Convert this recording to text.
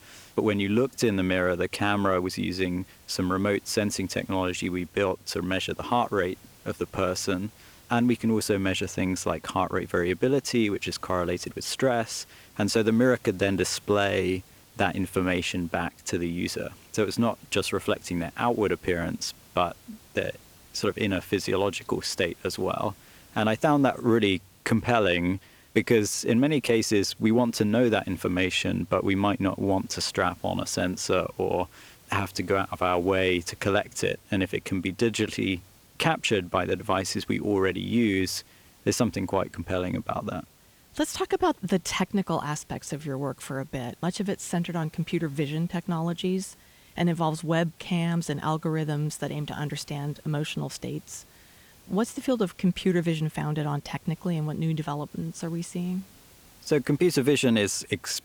But when you looked in the mirror, the camera was using some remote sensing technology we built to measure the heart rate of the person. And we can also measure things like heart rate variability, which is correlated with stress. And so the mirror could then display that information back to the user. So it's not just reflecting their outward appearance, but their. Sort of inner physiological state as well. And I found that really compelling because, in many cases, we want to know that information, but we might not want to strap on a sensor or have to go out of our way to collect it. And if it can be digitally captured by the devices we already use, there's something quite compelling about that. Let's talk about the technical aspects of your work for a bit. Much of it's centered on computer vision technologies and involves webcams and algorithms that aim to understand emotional states. What's the field of computer vision founded on technically and what new developments are we seeing? So computer vision is